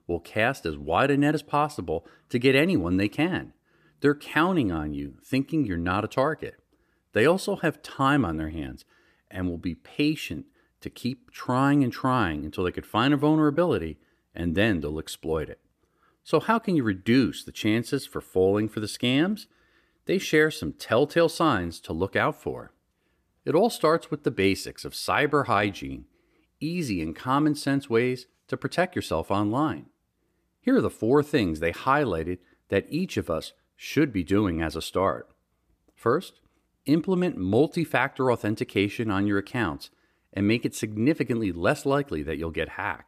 will cast as wide a net as possible to get anyone they can. They're counting on you, thinking you're not a target. They also have time on their hands and will be patient to keep trying and trying until they could find a vulnerability and then they'll exploit it. So how can you reduce the chances for falling for the scams? They share some telltale signs to look out for. It all starts with the basics of cyber hygiene, easy and common sense ways to protect yourself online. Here are the four things they highlighted that each of us should be doing as a start. First, Implement multi factor authentication on your accounts and make it significantly less likely that you'll get